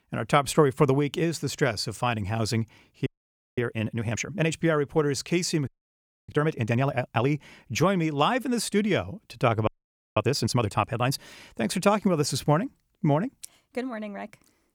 And our top story for the week is the stress of finding housing here in New Hampshire. NHPR reporters Casey McDermott and Daniela Ali join me live in the studio to talk about this and some other top headlines. Thanks for talking about this this morning. Good morning. Good morning, Rick.